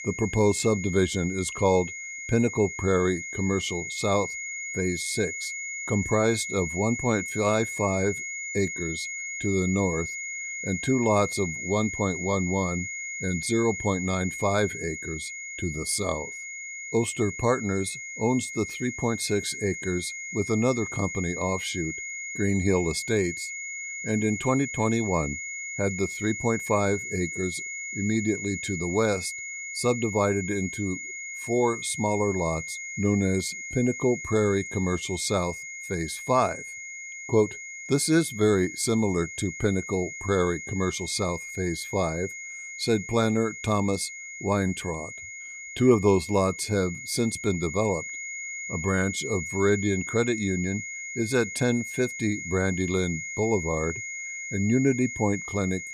The proposed subdivision is called Pinnacle Prairie Commercial South Phase 6, comprised of 1.55 acres to the north and two lots of 1.11 and 0. 0.95 acres to the south. Oster Partners owns the 3.6 acres with another company offshoot, Green Hill Estates, and in 2021. Had the 3.5 acres immediately to the west subdivided into four smaller lots known as Pinnacle Prairie Commercial South Phase 5. Quote, this is very similar to Pinnacle Prairie Commercial South Phase 5, said planner Thomas Weintraut. Two of those lots have since been developed. A branch of Viridian Credit Union is at 1050 Brandy Lynn Boulevard. And Unity Point Clinic